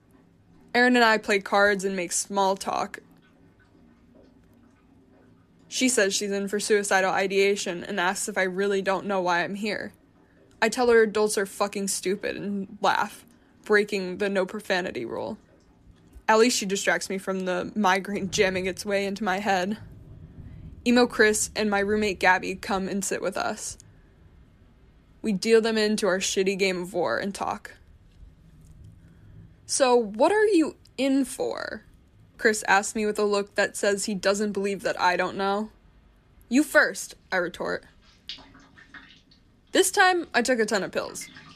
Erin and I play cards and make small talk. She says she's in for suicidal ideation and asks if I really don't know why I'm here. I tell her adults are fucking stupid and laugh, breaking the no profanity rule. At least she distracts me from the migraine jamming its way into my head. Emo Chris and my roommate Gabby come and sit with us. We deal them into our shitty game of war and talk. So, what are you in for? Chris asks me with a look that says he doesn't believe that I don't know. You first, I retort. This time, I took a ton of pills.